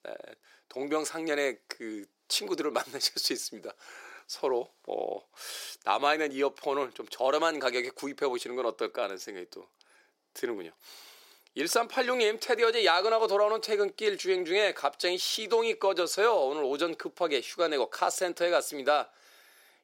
동병상련의그 친구들을 만나실 수 있습니다. 서로, 어, 뭐 남아있는 이어폰을 좀 저렴한 가격에 구입해보시는 건 어떨까 하는 생각이 또 드는군요. 1386님, 테디어제 야근하고 돌아오는 퇴근길 주행 중에 갑자기 시동이 꺼져서요. 오늘 오전 급하게 휴가내고 카센터에 갔습니다.